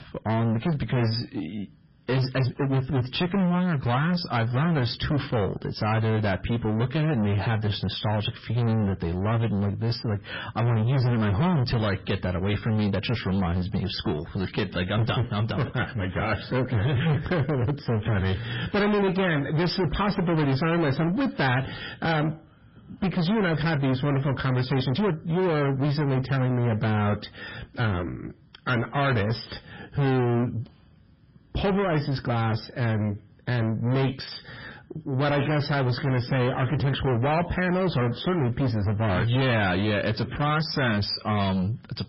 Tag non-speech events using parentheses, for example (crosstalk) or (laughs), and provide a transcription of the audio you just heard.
on the kids because. It, as, as with with chicken wire glass, I've learned that it's twofold. It's either that people look at it and they have this nostalgic feeling that they love it and like this, like I want to use that in my home to like get that away from me. That just reminds me of school. The like, kid, like I'm done, I'm done. (laughs) oh my gosh, okay, (laughs) that's so funny. But I mean, again, there's the possibilities are endless. And with that, um, because you and I've had these wonderful conversations, you were you were recently telling me about um, an artist who. Pulverizes glass and and makes what I guess I was gonna say architectural wall panels are certainly pieces of art. Yeah, yeah. It's a process. Um, it's a